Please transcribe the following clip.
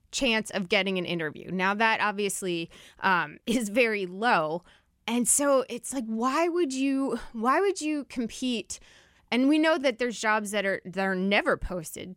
chance of getting an interview now that obviously um, is very low and so it's like why would you why would you compete and we know that there's jobs that are that are never posted